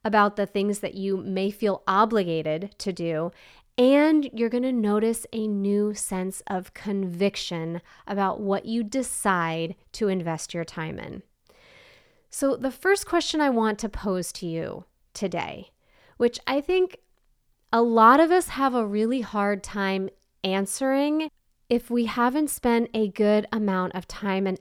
about the things that you may feel obligated to do. And you're gonna notice a new sense of conviction about what you decide to invest your time in. So, the first question I want to pose to you today, which I think a lot of us have a really hard time answering if we haven't spent a good amount of time and